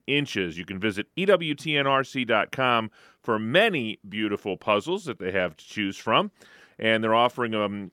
inches. You can visit eWtnrc.com for many beautiful puzzles that they have to choose from and they're offering um,